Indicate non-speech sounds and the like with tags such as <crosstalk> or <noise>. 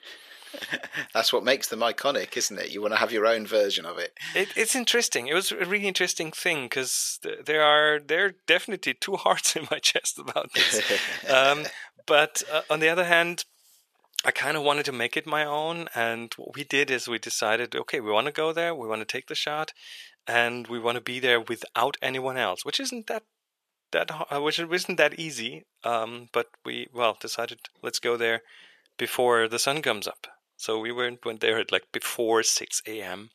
<laughs> that's what makes them iconic isn't it you want to have your own version of it, it it's interesting it was a really interesting thing because th- there are there are definitely two hearts in my chest about this um, <laughs> but uh, on the other hand I kind of wanted to make it my own. And what we did is we decided, okay, we want to go there. We want to take the shot and we want to be there without anyone else, which isn't that, that, which isn't that easy. Um, but we, well, decided, let's go there before the sun comes up. So we went, went there at like before 6 a.m.